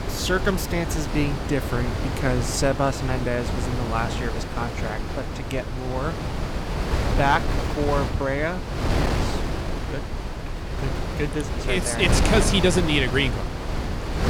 circumstances being different because sebas mendez was in the last year of his contract but to get more back for perea is good good good, good business right it's, there. it's because I mean, he doesn't need a green card